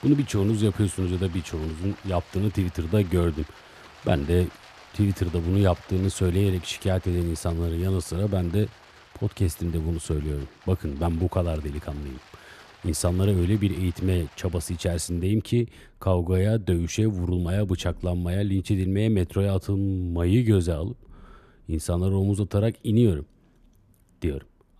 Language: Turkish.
Bunu birçoğunuz yapıyorsunuz ya da birçoğunuzun yaptığını Twitter'da gördüm. Ben de Twitter'da bunu yaptığını söyleyerek şikayet eden insanların yanı sıra ben de podcast'imde bunu söylüyorum. Bakın ben bu kadar delikanlıyım. İnsanlara öyle bir eğitme çabası içerisindeyim ki kavgaya, dövüşe, vurulmaya, bıçaklanmaya, linç edilmeye, metroya atılmayı göze alıp İnsanları omuz atarak iniyorum diyorum.